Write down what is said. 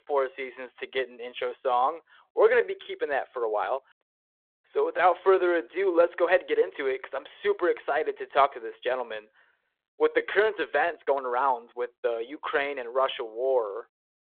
four seasons to get an intro song. We're going to be keeping that for a while. So without further ado, let's go ahead and get into it because I'm super excited to talk to this gentleman. With the current events going around with the Ukraine and Russia war.